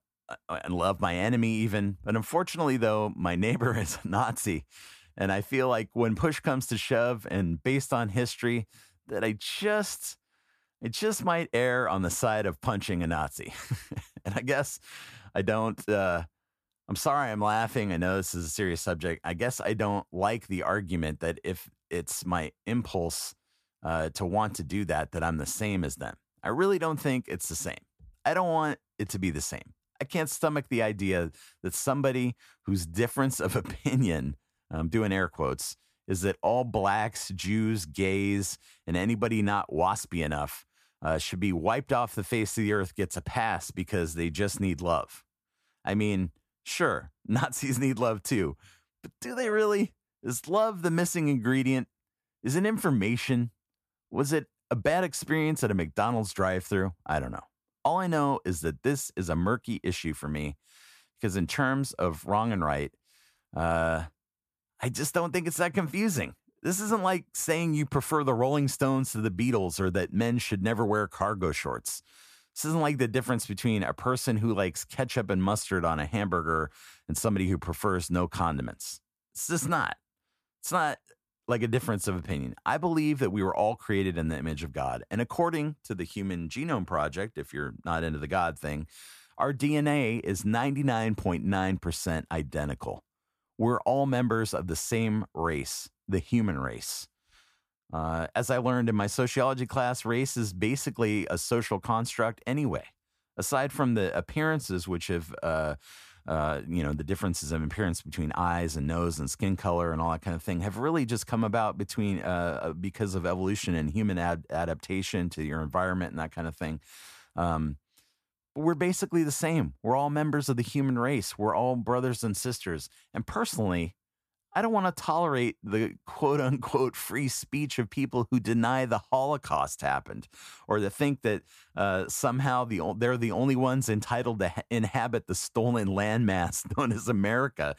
and love my enemy even but unfortunately though my neighbor is a nazi and i feel like when push comes to shove and based on history that i just it just might err on the side of punching a nazi and i guess i don't uh i'm sorry i'm laughing i know this is a serious subject i guess i don't like the argument that if it's my impulse uh, to want to do that that i'm the same as them i really don't think it's the same i don't want it to be the same I can't stomach the idea that somebody whose difference of opinion, I'm doing air quotes, is that all blacks, Jews, gays, and anybody not waspy enough uh, should be wiped off the face of the earth gets a pass because they just need love. I mean, sure, Nazis need love too, but do they really? Is love the missing ingredient? Is it information? Was it a bad experience at a McDonald's drive through? I don't know. All I know is that this is a murky issue for me because, in terms of wrong and right, uh, I just don't think it's that confusing. This isn't like saying you prefer the Rolling Stones to the Beatles or that men should never wear cargo shorts. This isn't like the difference between a person who likes ketchup and mustard on a hamburger and somebody who prefers no condiments. It's just not. It's not. Like a difference of opinion. I believe that we were all created in the image of God. And according to the Human Genome Project, if you're not into the God thing, our DNA is 99.9% identical. We're all members of the same race, the human race. Uh, as I learned in my sociology class, race is basically a social construct anyway. Aside from the appearances, which have uh, uh, you know, the differences of appearance between eyes and nose and skin color and all that kind of thing have really just come about between uh, because of evolution and human ad- adaptation to your environment and that kind of thing. Um, but we're basically the same. We're all members of the human race. We're all brothers and sisters. and personally, I don't want to tolerate the quote unquote free speech of people who deny the Holocaust happened or to think that uh, somehow the, they're the only ones entitled to inhabit the stolen landmass known as America